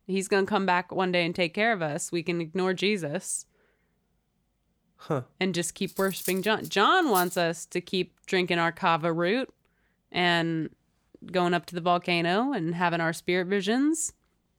he's gonna come back one day and take care of us we can ignore jesus huh. and just keep worshiping john john wants us to keep drinking our kava root and going up to the volcano and having our spirit visions